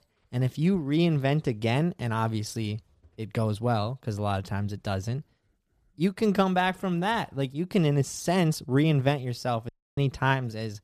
And if you reinvent again, and obviously it goes well, because a lot of times it doesn't, you can come back from that. Like, you can, in a sense, reinvent yourself many times as.